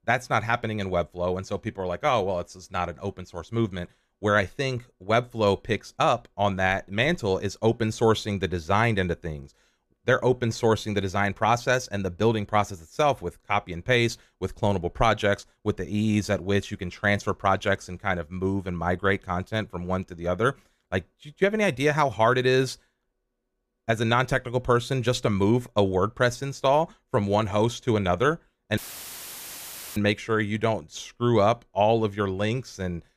That's not happening in Webflow. And so people are like, Oh, well, it's just not an open source movement. Where I think Webflow picks up on that mantle is open sourcing the design end of things. They're open sourcing the design process and the building process itself with copy and paste, with clonable projects, with the ease at which you can transfer projects and kind of move and migrate content from one to the other. Like, do you have any idea how hard it is, as a non-technical person, just to move a WordPress install from one host to another and make sure you don't screw up all of your links and